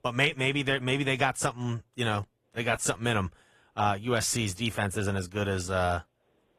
But may- maybe maybe they got something. You know they got something in them. Uh, USC's defense isn't as good as uh,